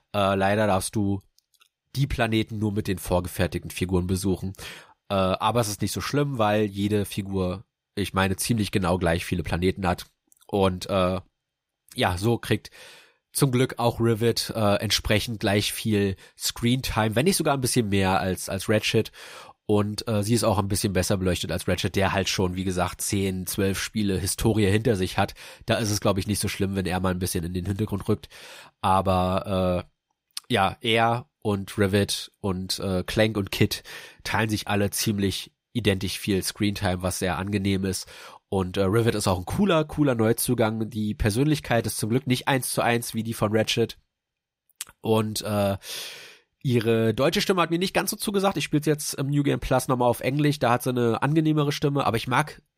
Äh, leider darfst du die Planeten nur mit den vorgefertigten Figuren besuchen. Äh, aber es ist nicht so schlimm, weil jede Figur, ich meine, ziemlich genau gleich viele Planeten hat. Und äh, ja, so kriegt... Zum Glück auch Rivet äh, entsprechend gleich viel Screentime, wenn nicht sogar ein bisschen mehr als als Ratchet und äh, sie ist auch ein bisschen besser beleuchtet als Ratchet. Der halt schon wie gesagt zehn, zwölf Spiele Historie hinter sich hat. Da ist es glaube ich nicht so schlimm, wenn er mal ein bisschen in den Hintergrund rückt. Aber äh, ja, er und Rivet und äh, Clank und Kit teilen sich alle ziemlich identisch viel Screentime, was sehr angenehm ist. Und äh, Rivet ist auch ein cooler, cooler Neuzugang. Die Persönlichkeit ist zum Glück nicht eins zu eins wie die von Ratchet. Und äh, ihre deutsche Stimme hat mir nicht ganz so zugesagt. Ich spiel's jetzt im New Game Plus noch mal auf Englisch. Da hat sie eine angenehmere Stimme. Aber ich mag